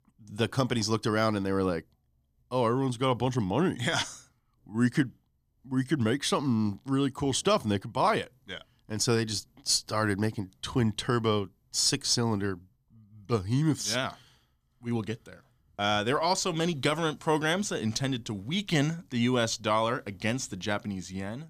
the companies looked around and they were like, oh, everyone's got a bunch of money. Yeah. we could we could make something really cool stuff and they could buy it yeah and so they just started making twin turbo six cylinder behemoths yeah we will get there uh, there are also many government programs that intended to weaken the us dollar against the japanese yen